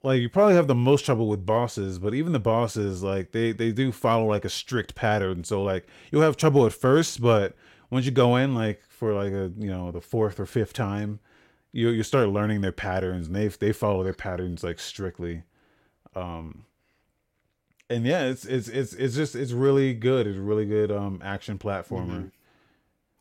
like you probably have the most trouble with bosses but even the bosses like they they do follow like a strict pattern so like you'll have trouble at first but once you go in like for like a you know the fourth or fifth time you you start learning their patterns and they they follow their patterns like strictly um and yeah, it's it's it's it's just it's really good. It's a really good um action platformer.